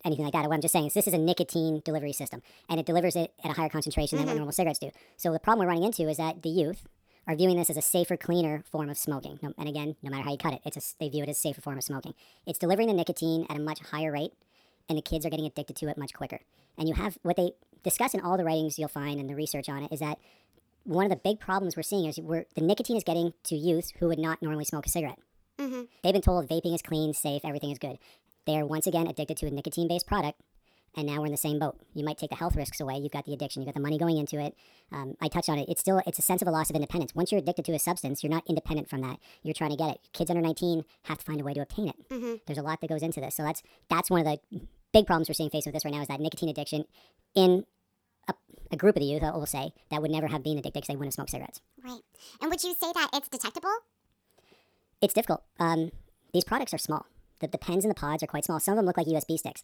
anything like that. What I'm just saying is this is a nicotine delivery system and it delivers it at a higher concentration than mm-hmm. what normal cigarettes do. So the problem we're running into is that the youth are viewing this as a safer, cleaner form of smoking. and again, no matter how you cut it, it's a, they view it as a safer form of smoking. It's delivering the nicotine at a much higher rate and the kids are getting addicted to it much quicker. And you have what they Discuss in all the writings you'll find and the research on it is that one of the big problems we're seeing is we're, the nicotine is getting to youths who would not normally smoke a cigarette. Mm-hmm. They've been told vaping is clean, safe, everything is good. They're once again addicted to a nicotine based product, and now we're in the same boat. You might take the health risks away. You've got the addiction, you've got the money going into it. Um, i touched on it it's still it's a sense of a loss of independence once you're addicted to a substance you're not independent from that you're trying to get it kids under 19 have to find a way to obtain it mm-hmm. there's a lot that goes into this so that's that's one of the big problems we're seeing faced with this right now is that nicotine addiction in a, a group of the youth I will say that would never have been addicted because they wouldn't have smoked cigarettes right and would you say that it's detectable it's difficult um, these products are small the the pens and the pods are quite small. some of them look like USB sticks.